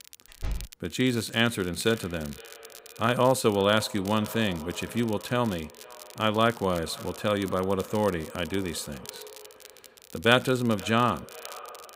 But Jesus answered and said to them, I also will ask you one thing, which if you will tell me, I likewise will tell you by what authority I do these things. The baptism of John.